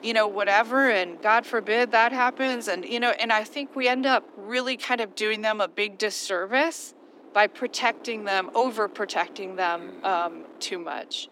you know, whatever. And God forbid that happens. And, you know, and I think we end up really kind of doing them a big disservice by protecting them, over protecting them mm-hmm. um, too much.